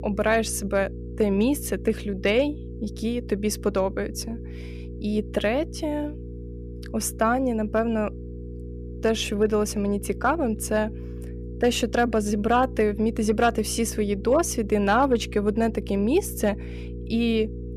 обираєш себе те місце тих людей, які тобі сподобаються. І третє, останнє, напевно, те, що видалося мені цікавим, це те, що треба зібрати, вміти зібрати всі свої досвіди, навички в одне таке місце, і